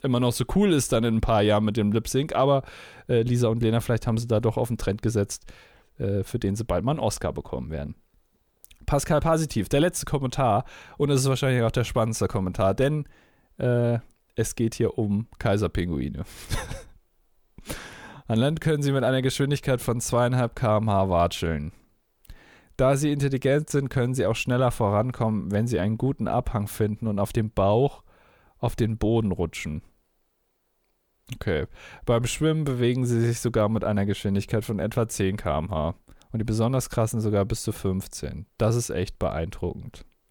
immer noch so cool ist dann in ein paar Jahren mit dem Lip Sync aber äh, Lisa und Lena vielleicht haben sie da doch auf den Trend gesetzt äh, für den sie bald mal einen Oscar bekommen werden Pascal positiv der letzte Kommentar und das ist wahrscheinlich auch der spannendste Kommentar denn äh, es geht hier um Kaiserpinguine. An Land können sie mit einer Geschwindigkeit von 2,5 km/h watscheln. Da sie intelligent sind, können sie auch schneller vorankommen, wenn sie einen guten Abhang finden und auf dem Bauch auf den Boden rutschen. Okay, beim Schwimmen bewegen sie sich sogar mit einer Geschwindigkeit von etwa 10 km/h und die besonders krassen sogar bis zu 15. Das ist echt beeindruckend.